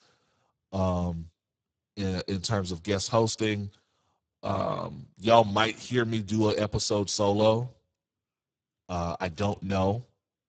um, in, in terms of guest hosting um y'all might hear me do an episode solo uh I don't know